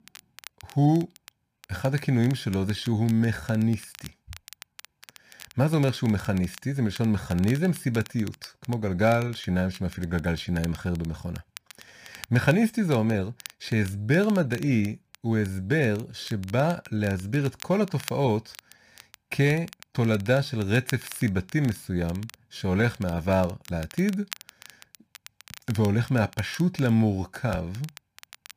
הוא, אחד הכינויים שלו זה שהוא מכניסטי. מה זה אומר שהוא מכניסטי? זה מלשון מכניזם סיבתיות, כמו גלגל, שיניים שמפעיל גלגל שיניים אחר במכונה. מכניסטי זה אומר שהסבר מדעי הוא הסבר שבא להסביר את כל התופעות כתולדה של רצף סיבתי מסוים שהולך מהעבר לעתיד, והולך מהפשוט למורכב,